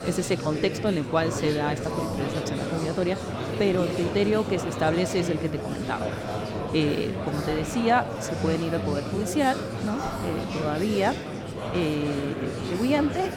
Ese es el contexto en el cual se da esta jurisprudencia opcional obligatoria, pero el criterio que se establece es el que te comentaba. Eh, Como te decía, se pueden ir al Poder Judicial, ¿no? Eh, Todavía. Eh, el contribuyente